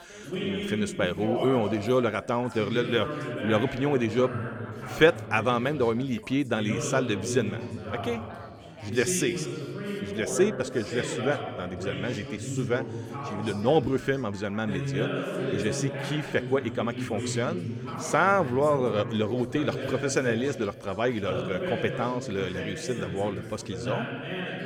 ou films de super-héros, eux ont déjà leur attente, leur, leur, leur, leur opinion est déjà faite avant même d'avoir mis les pieds dans les salles de visionnement. OK? Je le sais, ça. Je le sais parce que je vais souvent dans des visionnements. J'ai été souvent, j'ai vu de nombreux films en visionnement médias et je sais qui fait quoi et comment qui fonctionne sans vouloir leur ôter leur professionnalisme de leur travail, leurs compétences, et, leur, euh, compétence et le, la réussite d'avoir le poste qu'ils ont.